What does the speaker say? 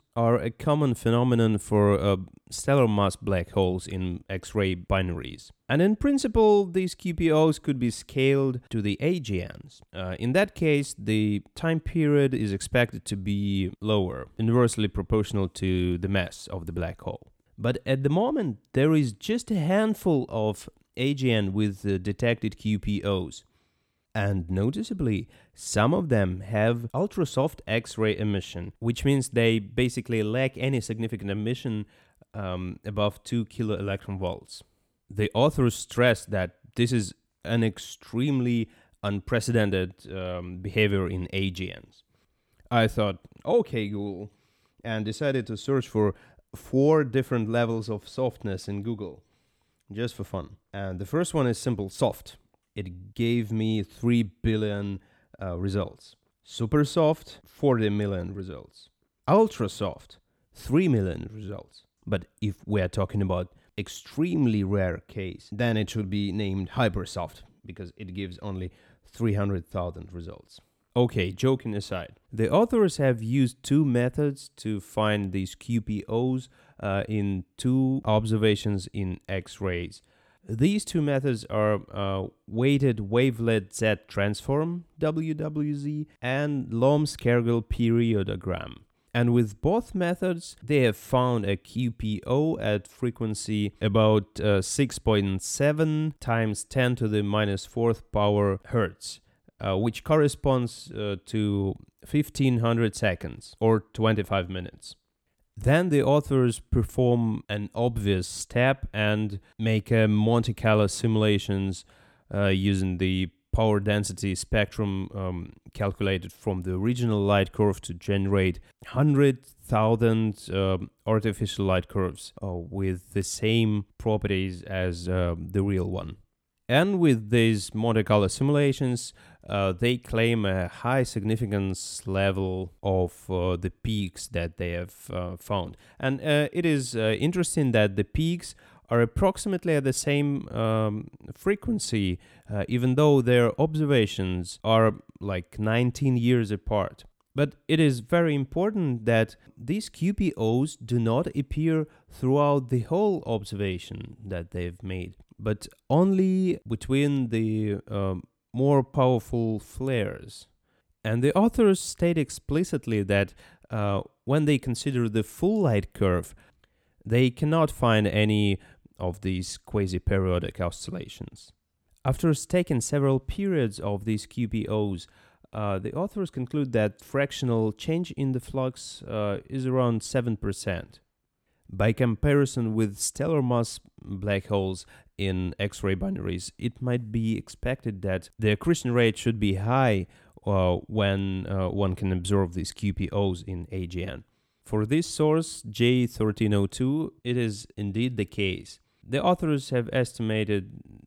are a common phenomenon for uh, stellar mass black holes in X ray binaries. And in principle, these QPOs could be scaled to the AGNs. Uh, in that case, the time period is expected to be lower, inversely proportional to the mass of the black hole. But at the moment, there is just a handful of AGN with uh, detected QPOs, and noticeably, some of them have ultra soft X-ray emission, which means they basically lack any significant emission um, above two kilo electron volts. The authors stress that this is an extremely unprecedented um, behavior in AGNs. I thought, okay, Google, and decided to search for. Four different levels of softness in Google, just for fun. And the first one is simple soft. It gave me three billion uh, results. Super soft, forty million results. Ultra soft, three million results. But if we are talking about extremely rare case, then it should be named hypersoft because it gives only three hundred thousand results. Okay, joking aside, the authors have used two methods to find these QPOs uh, in two observations in X-rays. These two methods are uh, weighted wavelet Z transform (WWZ) and Lomb-Scargle periodogram. And with both methods, they have found a QPO at frequency about uh, 6.7 times 10 to the minus fourth power hertz. Uh, which corresponds uh, to 1500 seconds or 25 minutes then the authors perform an obvious step and make a uh, monte carlo simulations uh, using the power density spectrum um, calculated from the original light curve to generate 100000 uh, artificial light curves uh, with the same properties as uh, the real one and with these Carlo simulations, uh, they claim a high significance level of uh, the peaks that they have uh, found. And uh, it is uh, interesting that the peaks are approximately at the same um, frequency, uh, even though their observations are like 19 years apart. But it is very important that these QPOs do not appear throughout the whole observation that they've made. But only between the uh, more powerful flares. And the authors state explicitly that uh, when they consider the full light curve, they cannot find any of these quasi-periodic oscillations. After taking several periods of these QBOs, uh, the authors conclude that fractional change in the flux uh, is around seven percent. By comparison with stellar mass black holes in X ray binaries, it might be expected that the accretion rate should be high uh, when uh, one can observe these QPOs in AGN. For this source, J1302, it is indeed the case. The authors have estimated